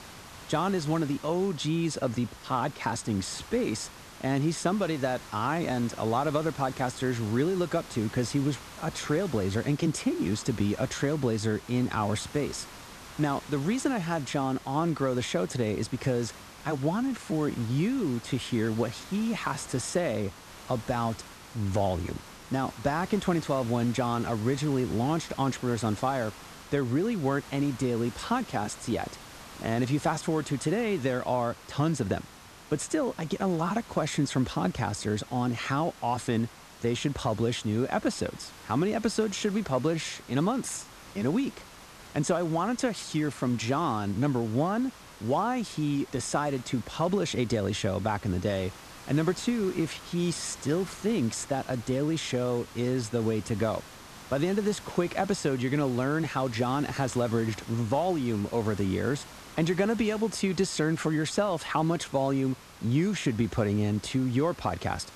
john is one of the ogs of the podcasting space and he's somebody that I and a lot of other podcasters really look up to because he was a trailblazer and continues to be a trailblazer in our space. Now, the reason I had John on Grow the Show today is because I wanted for you to hear what he has to say about volume. Now, back in 2012, when John originally launched Entrepreneurs on Fire, there really weren't any daily podcasts yet. And if you fast forward to today, there are tons of them. But still, I get a lot of questions from podcasters on how often they should publish new episodes. How many episodes should we publish in a month, in a week? And so I wanted to hear from John, number one, why he decided to publish a daily show back in the day. And number two, if he still thinks that a daily show is the way to go. By the end of this quick episode, you're gonna learn how John has leveraged volume over the years. And you're gonna be able to discern for yourself how much volume you should be putting into your podcast.